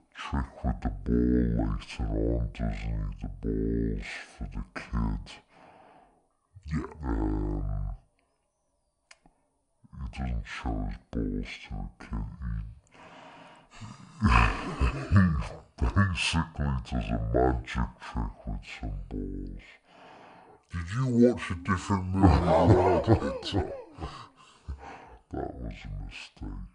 trick with the ball later on, doesn't he? The balls for the kid. Yeah. Um. He doesn't show his balls to a kid. He he basically does a magic trick with some balls. Did you watch a different movie than I did? That was a